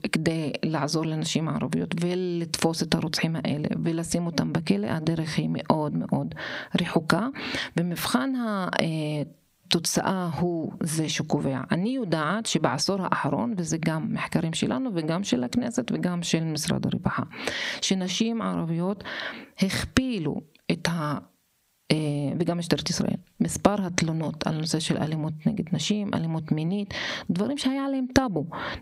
כדי לעזור לנשים הערביות ולתפוס את הרוצחים האלה ולשים אותם בכלא, הדרך היא מאוד מאוד רחוקה. ומבחן ה... אה, התוצאה הוא זה שקובע. אני יודעת שבעשור האחרון, וזה גם מחקרים שלנו וגם של הכנסת וגם של משרד הרווחה, שנשים ערביות הכפילו את ה... וגם משטרת ישראל. מספר התלונות על נושא של אלימות נגד נשים, אלימות מינית, דברים שהיה עליהם טאבו.